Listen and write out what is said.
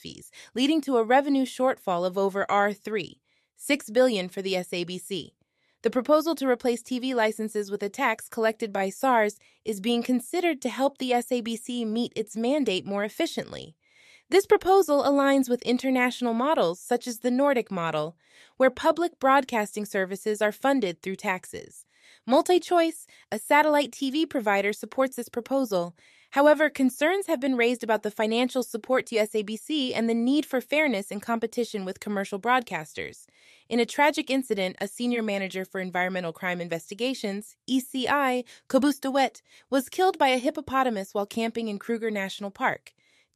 leading to a revenue shortfall of over R3.6 billion for the SABC. The proposal to replace TV licenses with a tax collected by SARS is being considered to help the SABC meet its mandate more efficiently. This proposal aligns with international models, such as the Nordic model, where public broadcasting services are funded through taxes. Multi-Choice, a satellite TV provider, supports this proposal. However, concerns have been raised about the financial support to SABC and the need for fairness in competition with commercial broadcasters. In a tragic incident, a senior manager for environmental crime investigations, ECI, Kobustawet, was killed by a hippopotamus while camping in Kruger National Park.